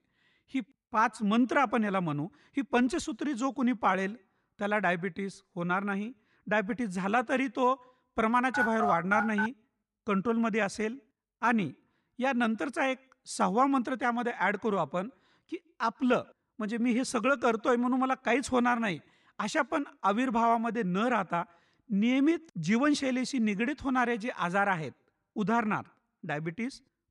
पाच मंत्र आपण याला म्हणू ही पंचसूत्री जो कोणी पाळेल त्याला डायबिटीस होणार नाही डायबिटीस झाला तरी तो प्रमाणाच्या बाहेर वाढणार नाही कंट्रोलमध्ये असेल आणि या नंतरचा एक सहावा मंत्र त्यामध्ये ऍड करू आपण की आपलं म्हणजे मी हे सगळं करतोय म्हणून मला काहीच होणार नाही अशा पण आविर्भावामध्ये न राहता नियमित जीवनशैलीशी निगडीत होणारे जे आजार आहेत उदाहरणार्थ डायबिटीस